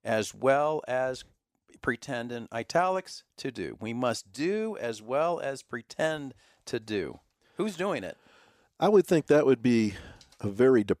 as well as pretend in italics to do. We must do as well as pretend to do. Who's doing it? I would think that would be a very